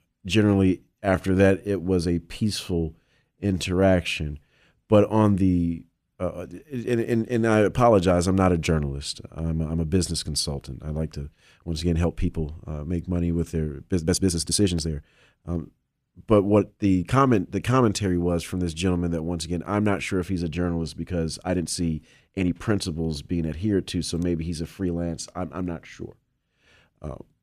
generally after that, it was a peaceful interaction. But on the uh, and, and, and I apologize I'm not a journalist. I'm a, I'm a business consultant. I like to once again help people uh, make money with their best business decisions there. Um, but what the comment the commentary was from this gentleman that once again, I'm not sure if he's a journalist because I didn't see any principles being adhered to so maybe he's a freelance. I'm, I'm not sure. Uh,